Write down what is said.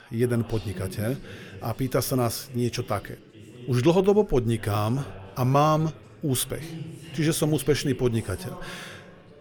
jeden podnikateľ a pýta sa nás niečo také. Už dlhodobo podnikám a mám úspech. Čiže som úspešný podnikateľ.